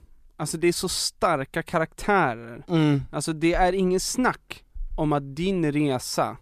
alltså det är så starka karaktärer. Mm. Alltså det är ingen snack om att din resa